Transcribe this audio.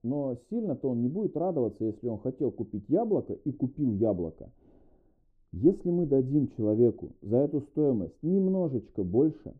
но сильно-то он не будет радоваться, если он хотел купить яблоко и купил яблоко. Если мы дадим человеку за эту стоимость немножечко больше,